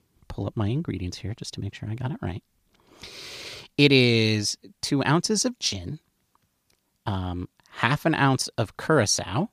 pull up my ingredients here just to make sure I got it right. It is two ounces of gin. Um. Half an ounce of Curacao,